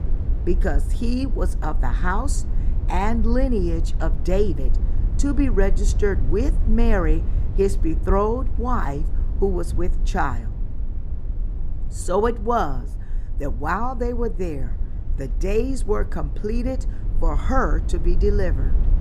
because he was of the house and lineage of David, to be registered with Mary, his betrothed wife, who was with child. So it was that while they were there, the days were completed for her to be delivered.